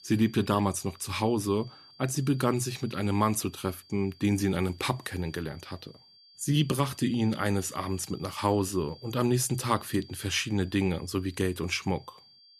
Sie lebte damals noch zu Hause, als sie begann, sich mit einem Mann zu treffen, den sie in einem Pub kennengelernt hatte. Sie brachte ihn eines Abends mit nach Hause, und am nächsten Tag fehlten verschiedene Dinge sowie Geld und Schmuck.